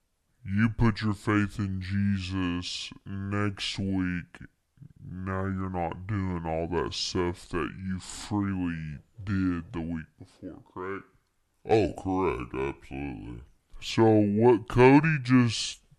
you put your faith in jesus next week now you're not doing all that stuff that you freely did the week before correct oh correct absolutely so, what Cody just